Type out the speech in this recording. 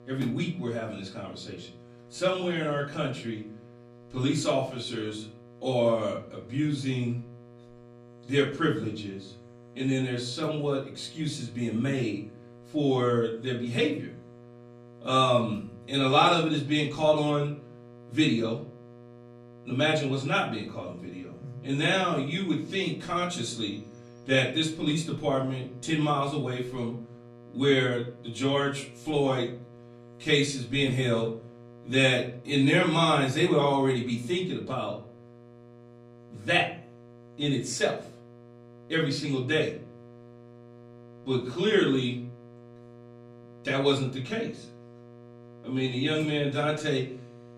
Every week we're having this conversation. Somewhere in our country, police officers are abusing their privileges, and then there's somewhat excuses being made for their behavior. Um, and a lot of it is being caught on video. Imagine what's not being caught on video. Mm-hmm. And now you would think consciously that this police department, 10 miles away from where the George Floyd case is being held, that in their minds they would already be thinking about that in itself every single day. But clearly, that wasn't the case. I mean, the young man Dante